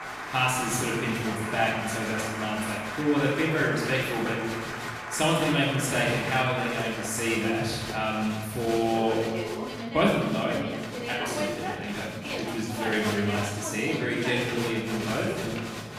Haas has sort of been towards the back and so has Aston Martin's like cool well they've been very respectful but someone's going to make a mistake and how are they going to see that um, for both of them though absolutely no anger which was very, very nice to see. Very gentlemanly of them both. And